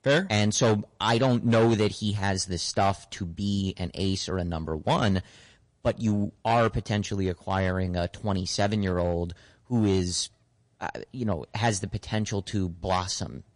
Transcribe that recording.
Fair. And so I don't know that he has the stuff to be an ace or a number one, but you are potentially acquiring a 27 year old who is, uh, you know, has the potential to blossom